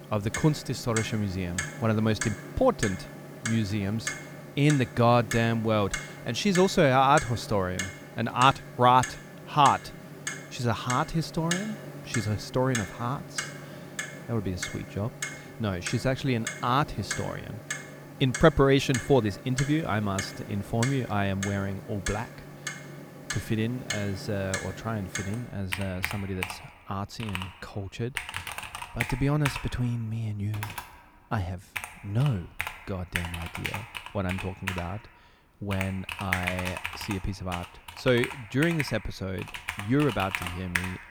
of the Kunsthistorische Museum, one of the most important museums in the goddamn world. And she's also an art historian, an art rat heart. She's a heart historian. She's a historian of hearts. That would be a sweet job. No, she's actually an art historian. In preparation for this interview, I must inform you I am wearing all black to fit in as, uh, or try and fit in as uh, somebody that's artsy and cultured. But to be honest, between me and you, I have no goddamn idea what I'm talking about when I see a piece of art. So during this episode, you're about to hear me